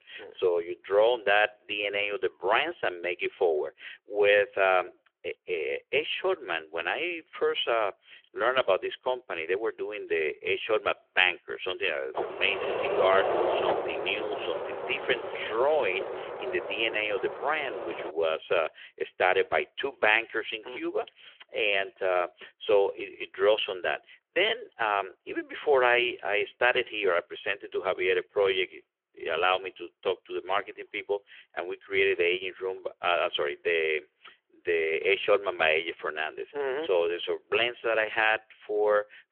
Mm. So you draw on that DNA of the brands and make it forward. With, um, a, a, a Shortman, when I first uh, learned about this company, they were doing the A Shortman Banker, something that is amazing cigar, something new, something different, drawing in the DNA of the brand, which was uh, started by two bankers in mm-hmm. Cuba. And uh, so it, it draws on that. Then, um, even before I, I started here, I presented to Javier a project. It allowed me to talk to the marketing people, and we created the agent room. I'm uh, sorry, the the agent by A.J. Fernandez. Mm-hmm. So there's some blends that I had for